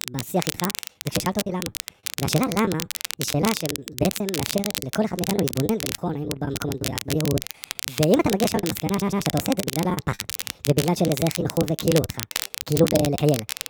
בשיח איתך, זה כששאלת אותי למה. והשאלה למה היא שאלה שבעצם מאפשרת לכל אחד מאיתנו להתבונן ולבחון האם הוא במקום המדויק, בייעוד. ואם אתה מגיע שם למסקנה שאתה עושה את זה בגלל הפחד, ובגלל שלזה חינכו וקהילו אותך, קהילו ב- לקהיל,